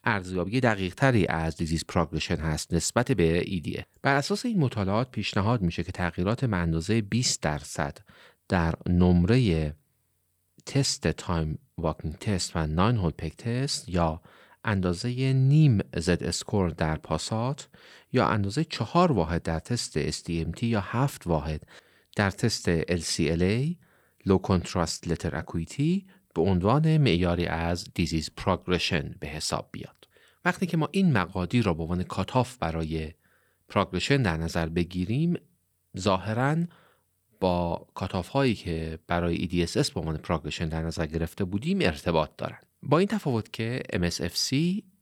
ارزیابی دقیق تری از دیزیز پروگرشن هست نسبت به ایدیه بر اساس این مطالعات پیشنهاد میشه که تغییرات به اندازه 20 درصد در نمره تست تایم واکینگ تست و ناین هول پک تست یا اندازه نیم زد اسکور در پاسات یا اندازه چهار واحد در تست SDMT یا هفت واحد در تست LCLA لو کنتراست لتر اکویتی به عنوان معیاری از دیزیز پروگرشن به حساب بیاد وقتی که ما این مقادیر را به عنوان کاتاف برای پروگرشن در نظر بگیریم ظاهرا با کاتاف هایی که برای EDSS به عنوان پروگرشن در نظر گرفته بودیم ارتباط دارند با این تفاوت که MSFC